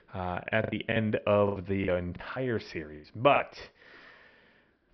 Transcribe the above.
uh, at the end of the entire series. But